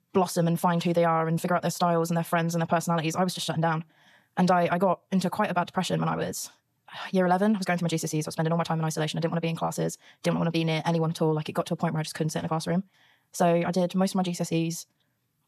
blossom and find who they are and figure out their styles and their friends and their personalities. I was just shutting down. And I, I got into quite a bad depression when I was year 11. I was going through my GCSEs. So I was spending all my time in isolation. I didn't want to be in classes, didn't want to be near anyone at all. Like it got to a point where I just couldn't sit in a classroom. So I did most of my GCSEs